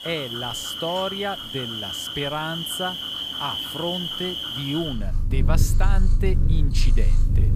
è la storia della Speranza a fronte di un devastante incidente.